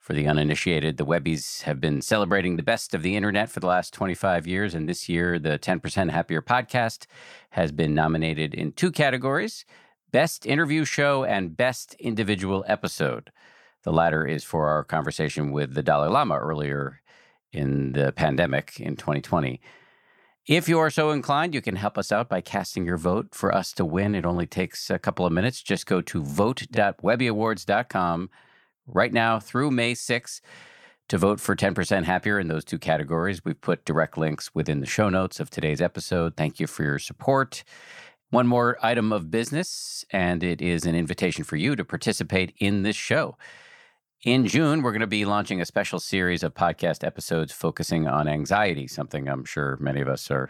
For the uninitiated, the Webbies have been celebrating the best of the internet for the last 25 years. And this year, the 10% Happier podcast has been nominated in two categories Best Interview Show and Best Individual Episode. The latter is for our conversation with the Dalai Lama earlier in the pandemic in 2020. If you are so inclined, you can help us out by casting your vote for us to win. It only takes a couple of minutes. Just go to vote.webbyawards.com. Right now through May 6th, to vote for 10% happier in those two categories, we've put direct links within the show notes of today's episode. Thank you for your support. One more item of business, and it is an invitation for you to participate in this show. In June, we're going to be launching a special series of podcast episodes focusing on anxiety, something I'm sure many of us